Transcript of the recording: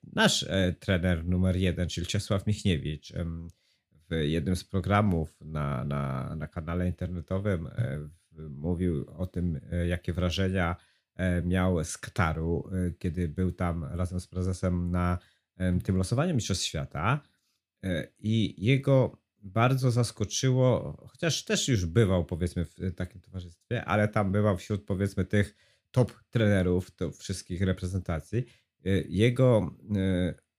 nasz trener numer jeden, czyli Czesław Michniewicz, w jednym z programów na, na, na kanale internetowym. W mówił o tym, jakie wrażenia miał z Kataru, kiedy był tam razem z prezesem na tym losowaniu Mistrzostw Świata i jego bardzo zaskoczyło, chociaż też już bywał powiedzmy w takim towarzystwie, ale tam bywał wśród powiedzmy tych top trenerów to wszystkich reprezentacji. Jego